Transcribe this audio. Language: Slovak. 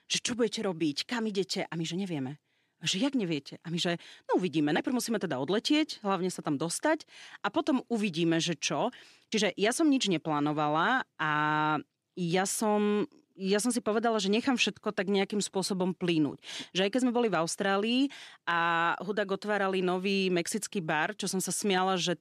že čo budete robiť, kam idete a my že nevieme. A že jak neviete? A my, že no uvidíme. Najprv musíme teda odletieť, hlavne sa tam dostať a potom uvidíme, že čo. Čiže ja som nič neplánovala a ja som, ja som si povedala, že nechám všetko tak nejakým spôsobom plínuť. Že aj keď sme boli v Austrálii a hudak otvárali nový mexický bar, čo som sa smiala, že